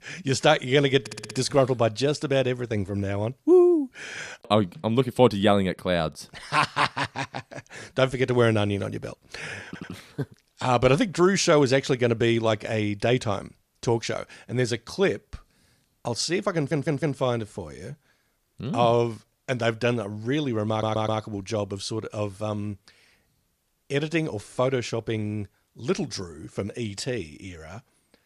you start, you're going to get disgruntled by just about everything from now on Woo! i'm looking forward to yelling at clouds don't forget to wear an onion on your belt uh, but i think drew's show is actually going to be like a daytime talk show and there's a clip i'll see if i can find it for you mm. Of and they've done a really remarkable job of sort of um, editing or photoshopping little Drew from E. T. era,